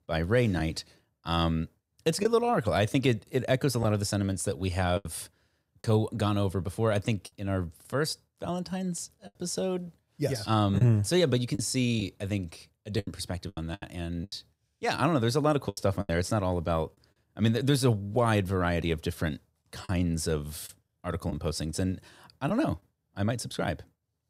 by ray knight um it's a good little article i think it, it echoes a lot of the sentiments that we have gone over before. I think in our first Valentine's episode. Yes. Um, mm-hmm. So yeah, but you can see I think a different perspective on that, and yeah, I don't know. There's a lot of cool stuff on there. It's not all about. I mean, there's a wide variety of different kinds of article and postings, and I don't know. I might subscribe.